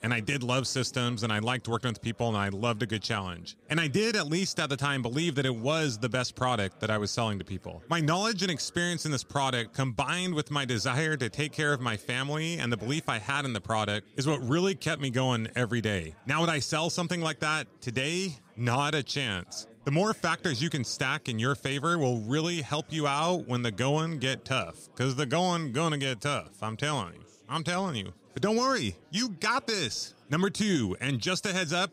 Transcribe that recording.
and I did love systems and I liked working with people and I loved a good challenge. And I did at least at the time believe that it was the best product that I was selling to people. My knowledge and experience in this product combined with my desire to take care of my family and the belief I had in the product is what really kept me going every day. Now, would I sell something like that today? Not a chance the more factors you can stack in your favor will really help you out when the going get tough because the going going to get tough i'm telling you i'm telling you but don't worry you got this number two and just a heads up